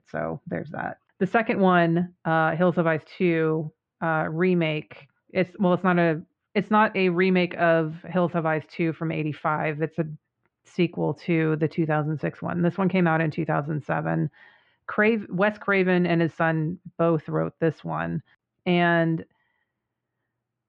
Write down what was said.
so there's that the second one uh hills of ice 2 uh remake it's well it's not a it's not a remake of hills of ice 2 from 85 it's a sequel to the 2006 one this one came out in 2007 Crave wes craven and his son both wrote this one and